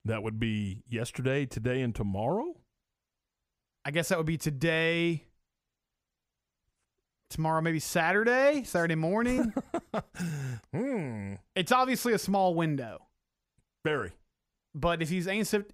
That would be yesterday, today, and tomorrow. I guess that would be today, tomorrow, maybe Saturday, Saturday morning. hmm. It's obviously a small window. Very. But if he's asympt-